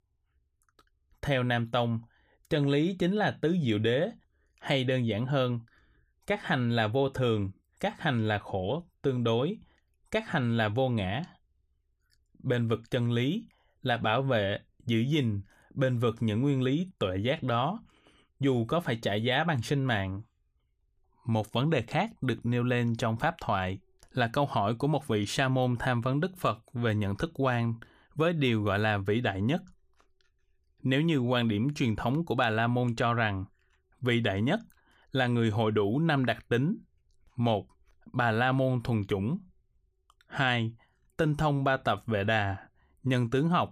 theo nam tông chân lý chính là tứ diệu đế hay đơn giản hơn các hành là vô thường các hành là khổ tương đối các hành là vô ngã bên vực chân lý là bảo vệ, giữ gìn bên vực những nguyên lý tuệ giác đó, dù có phải trả giá bằng sinh mạng. Một vấn đề khác được nêu lên trong pháp thoại là câu hỏi của một vị sa môn tham vấn Đức Phật về nhận thức quan với điều gọi là vĩ đại nhất. Nếu như quan điểm truyền thống của bà La Môn cho rằng vị đại nhất là người hội đủ năm đặc tính 1. Bà La Môn thuần chủng 2 tinh thông ba tập vệ đà, nhân tướng học,